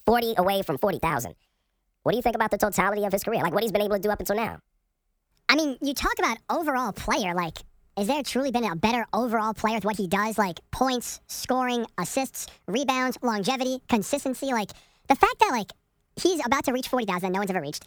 forty away from forty thousand? What do you think about the totality of his career, like what he's been able to do up until now? I mean, you talk about overall player like. Is there truly been a better overall player with what he does, like points, scoring, assists, rebounds, longevity, consistency? Like the fact that, like, he's about to reach forty thousand, that no one's ever reached.